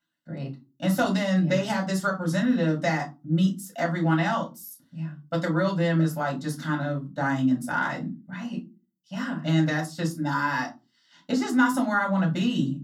Agreed. And so then yes. they have this representative that meets everyone else. Yeah. But the real them is like just kind of dying inside. Right. Yeah. And that's just not, it's just not somewhere I want to be,